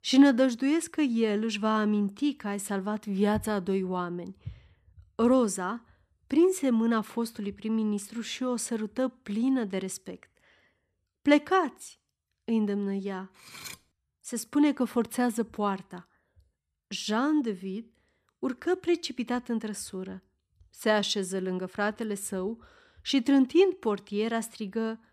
și nădăjduiesc că el își va aminti că ai salvat viața a doi oameni. Roza, prinse mâna fostului prim-ministru și o sărută plină de respect. Plecați, îi îndemnă ea. Se spune că forțează poarta. Jean de urcă precipitat în trăsură. Se așeză lângă fratele său și, trântind portiera, strigă